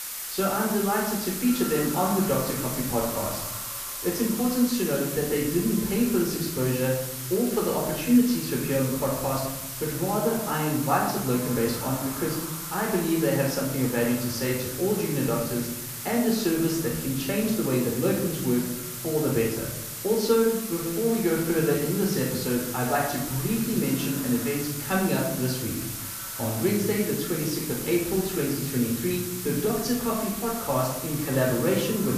so I'm delighted to feature them on the Dr. Coffee podcast. It's important to note that they didn't pay for this exposure or for the opportunity to appear on the podcast, but rather I invited LocumBase on because. I believe they have something of value to say to all junior doctors and a service that can change the way that locums work for the better. Also, before we go further in this episode, I'd like to briefly mention an event coming up this week. On Wednesday, the 26th of April, 2023, the Dr. Coffee podcast, in collaboration with